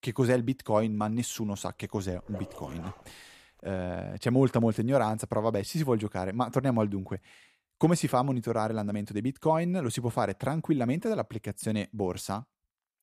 che cos'è il bitcoin, ma nessuno sa che cos'è un bitcoin. Uh, c'è molta, molta ignoranza, però vabbè, si sì, si vuole giocare. Ma torniamo al dunque. Come si fa a monitorare l'andamento dei bitcoin? Lo si può fare tranquillamente dall'applicazione borsa.